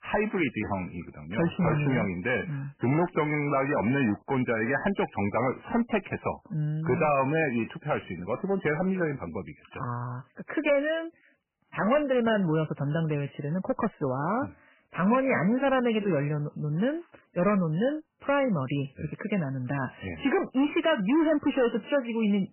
하이브리드형이거든요. 절충형인데 음. 등록 정당이 없는 유권자에게 한쪽 정당을 선택해서 음. 그 다음에 투표할 수 있는 거. 어떻게 보면 제일 합리적인 방법이겠죠. 아, 그러니까 크게는 당원들만 모여서 전당대회 치르는 코커스와 당원이 아닌 사람에게도 열려 놓는 열어 놓는 프라이머리 이렇게 크게 나눈다. 예. 지금 이 시각 뉴햄프셔에서 치러지고 있는